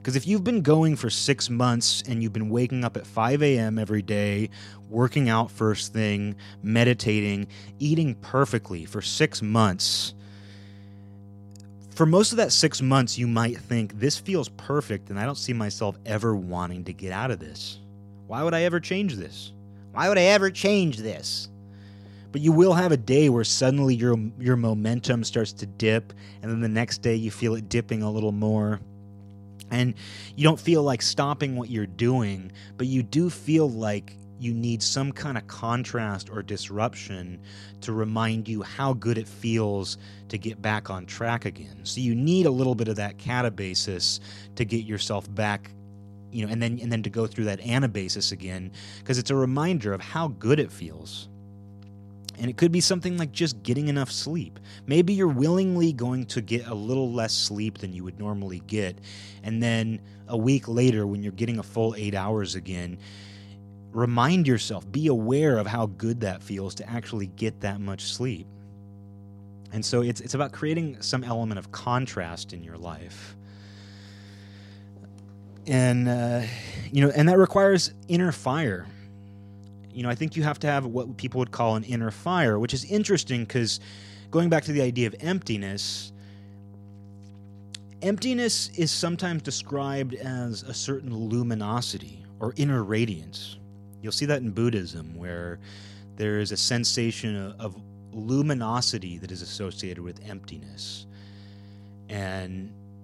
if you've been going for six months and you've been waking up at 5 a.m. every day, working out first thing, meditating, eating perfectly for six months, for most of that six months, you might think this feels perfect and I don't see myself ever wanting to get out of this. Why would I ever change this? Why would I ever change this? but you will have a day where suddenly your your momentum starts to dip and then the next day you feel it dipping a little more and you don't feel like stopping what you're doing but you do feel like you need some kind of contrast or disruption to remind you how good it feels to get back on track again so you need a little bit of that catabasis to get yourself back you know and then and then to go through that anabasis again because it's a reminder of how good it feels and it could be something like just getting enough sleep maybe you're willingly going to get a little less sleep than you would normally get and then a week later when you're getting a full eight hours again remind yourself be aware of how good that feels to actually get that much sleep and so it's, it's about creating some element of contrast in your life and uh, you know and that requires inner fire you know, I think you have to have what people would call an inner fire, which is interesting because going back to the idea of emptiness, emptiness is sometimes described as a certain luminosity or inner radiance. You'll see that in Buddhism where there is a sensation of, of luminosity that is associated with emptiness. And,